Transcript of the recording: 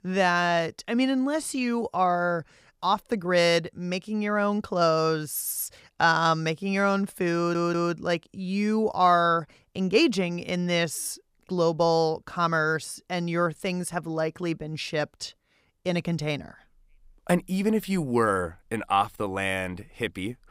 that I mean unless you are off the grid making your own clothes, um, making your own food, like you are engaging in this global commerce and your things have likely been shipped in a container. And even if you were an off-the-land hippie,